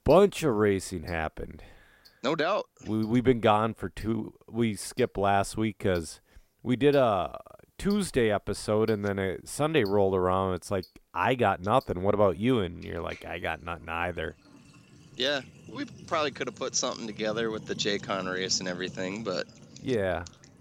bunch of racing happened, no doubt. We we've been gone for two. We skipped last week because we did a Tuesday episode, and then a Sunday rolled around. It's like I got nothing. What about you? And you're like, I got nothing either. Yeah, we probably could have put something together with the J Con race and everything, but yeah